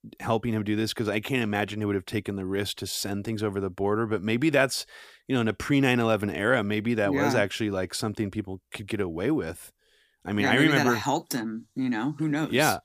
helping him do this cuz i can't imagine he would have taken the risk to send things over the border but maybe that's you know in a pre-9/11 era maybe that yeah. was actually like something people could get away with i mean yeah, i maybe remember that I helped him you know who knows yeah